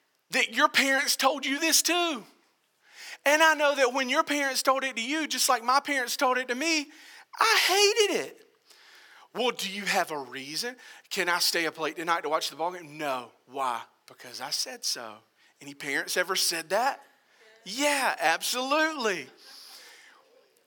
that your parents told you this too. And I know that when your parents told it to you, just like my parents told it to me, I hated it. Well, do you have a reason? Can I stay up late tonight to watch the ball game? No. Why? Because I said so. Any parents ever said that? Yeah, absolutely.